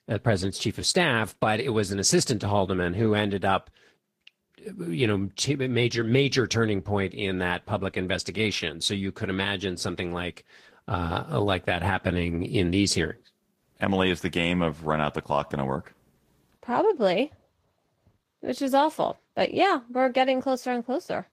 the president's chief of staff but it was an assistant to haldeman who ended up you know t- major major turning point in that public investigation so you could imagine something like uh, like that happening in these hearings emily is the game of run out the clock going to work probably which is awful. But yeah, we're getting closer and closer.